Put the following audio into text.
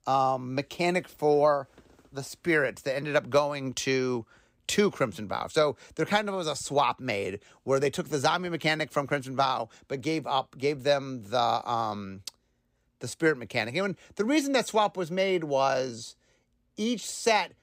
um, mechanic for the spirits that ended up going to to Crimson Vow. So there kind of was a swap made where they took the zombie mechanic from Crimson Vow, but gave up gave them the um, the spirit mechanic, and the reason that swap was made was each set